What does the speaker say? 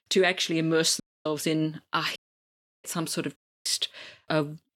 to actually immerse themselves in our history get some sort of taste of